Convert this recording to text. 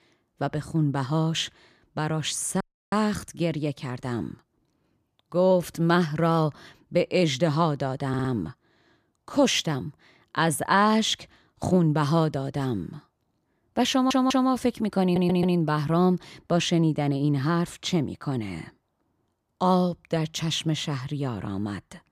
و به خون بهاش براش سخت گریه کردم گفت مه را به اجده ها دادم کشتم از عشق خون بها دادم و شما فکر میکنین بهرام با شنیدن این حرف چه میکنه؟ آب در چشم شهریار آمد